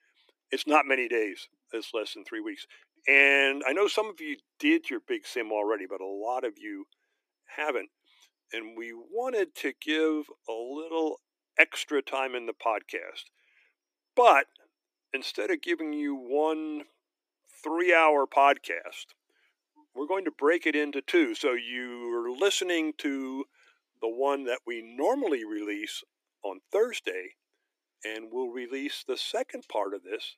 it's not many days. It's less than 3 weeks. And I know some of you did your big sim already, but a lot of you haven't. And we wanted to give a little extra time in the podcast. But instead of giving you one three hour podcast, we're going to break it into two. So you're listening to the one that we normally release on Thursday, and we'll release the second part of this